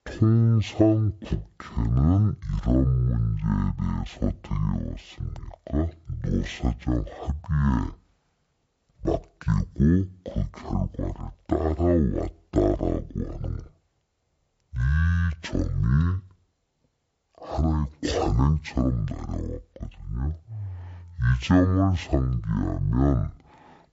통상 국회는 이런 문제에 대해서 어떻게 왔습니까? 노사정 합의에 맡기고 그 결과를 따라왔다라고 하는 이 점이 하나의 관행처럼 내려왔거든요. 음. 이 점을 상기하면